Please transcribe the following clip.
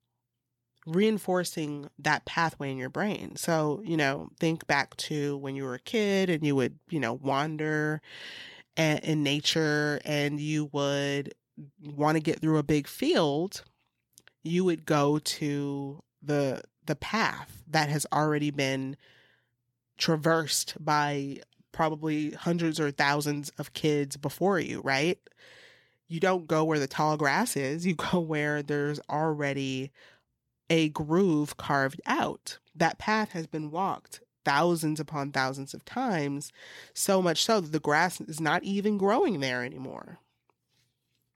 reinforcing that pathway in your brain. So, you know, think back to when you were a kid and you would, you know, wander a- in nature and you would want to get through a big field, you would go to the the path that has already been traversed by probably hundreds or thousands of kids before you, right? You don't go where the tall grass is. You go where there's already a groove carved out. That path has been walked thousands upon thousands of times, so much so that the grass is not even growing there anymore.